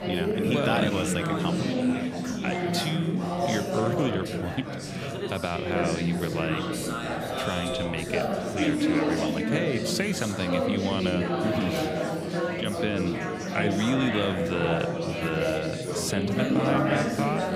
you know and he well, thought like, it was like a compliment I, to your earlier point about how you were like trying to make it clear to everyone, like, "Hey, say something if you want to jump in." I really love the the sentiment behind that thought